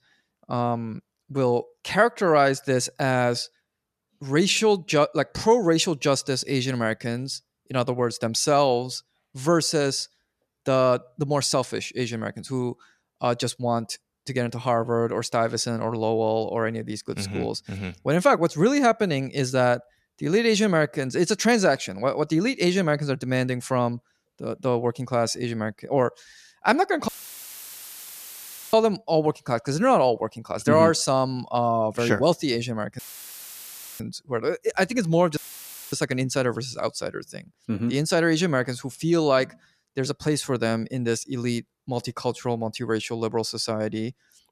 um, will characterize this as racial, ju- like pro racial justice Asian Americans, in other words, themselves, versus the the more selfish Asian Americans who uh, just want to get into Harvard or Stuyvesant or Lowell or any of these good mm-hmm, schools. Mm-hmm. When in fact, what's really happening is that the elite Asian Americans, it's a transaction. What, what the elite Asian Americans are demanding from the, the working class Asian Americans or I'm not going to call them all working class because they're not all working class. There mm-hmm. are some uh, very sure. wealthy Asian Americans where I think it's more of just like an insider versus outsider thing. Mm-hmm. The insider Asian Americans who feel like there's a place for them in this elite, multicultural, multiracial, liberal society